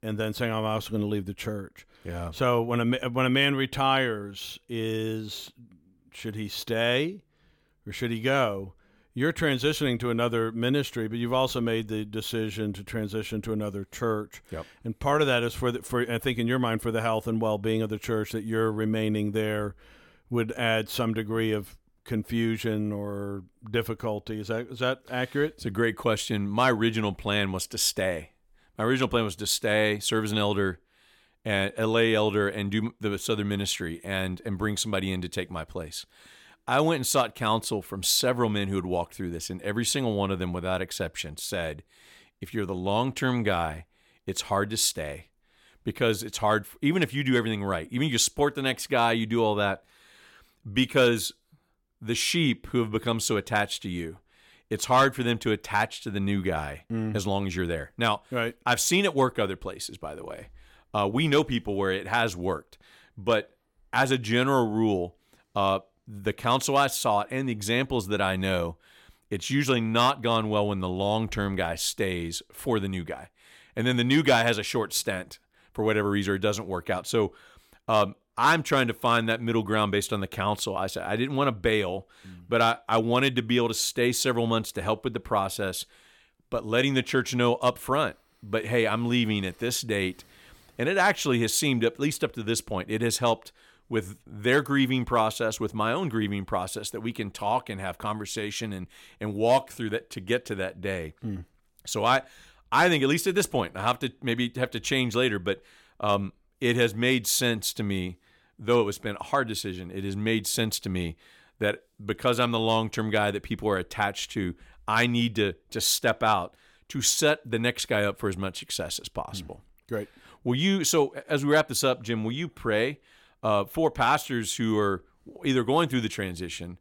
and then saying i'm also going to leave the church yeah. so when a, when a man retires is should he stay or should he go you're transitioning to another ministry, but you've also made the decision to transition to another church. Yep. And part of that is for, the, for, I think, in your mind, for the health and well being of the church that you're remaining there would add some degree of confusion or difficulty. Is that, is that accurate? It's a great question. My original plan was to stay. My original plan was to stay, serve as an elder, LA elder, and do the Southern ministry and, and bring somebody in to take my place. I went and sought counsel from several men who had walked through this, and every single one of them, without exception, said, "If you're the long term guy, it's hard to stay, because it's hard for, even if you do everything right. Even if you support the next guy, you do all that, because the sheep who have become so attached to you, it's hard for them to attach to the new guy mm-hmm. as long as you're there." Now, right. I've seen it work other places, by the way. Uh, we know people where it has worked, but as a general rule. Uh, the counsel I saw and the examples that I know it's usually not gone well when the long-term guy stays for the new guy and then the new guy has a short stint for whatever reason it doesn't work out so um, I'm trying to find that middle ground based on the counsel I said I didn't want to bail mm-hmm. but I I wanted to be able to stay several months to help with the process but letting the church know up front but hey I'm leaving at this date and it actually has seemed at least up to this point it has helped with their grieving process, with my own grieving process, that we can talk and have conversation and, and walk through that to get to that day. Mm. So I, I think at least at this point, I have to maybe have to change later. But um, it has made sense to me, though it has been a hard decision. It has made sense to me that because I'm the long term guy that people are attached to, I need to to step out to set the next guy up for as much success as possible. Mm. Great. Will you? So as we wrap this up, Jim, will you pray? Uh, for pastors who are either going through the transition